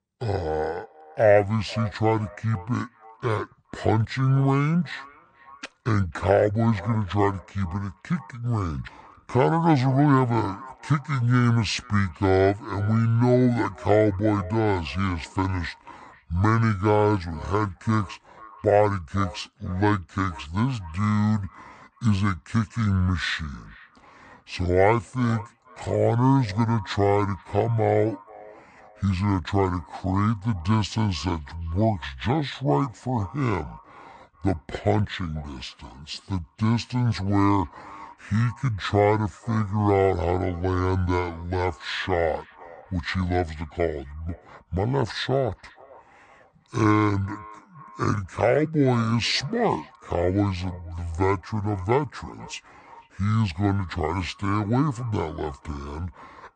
obviously try to keep it at punching range and Cowboy's gonna try to keep it at kicking range. Connor doesn't really have a kicking game to speak of, and we know that cowboy does. He has finished many guys with head kicks, body kicks, leg kicks. This dude is a kicking machine. So I think Connor is gonna try to come out. He's gonna try to create the distance that works just right for him. The punching distance, the distance where he can try to figure out how to land that left shot, which he loves to call it my left shot. And and Cowboy is smart. Cowboy's the veteran of veterans. He is going to try to stay away from that left hand